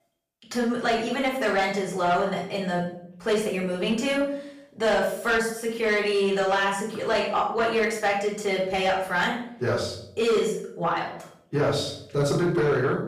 to like even if the rent is low in the in the place that you're moving to, the first security, the last secu- like uh, what you're expected to pay up front. Yes, is wild. Yes, that's a big barrier.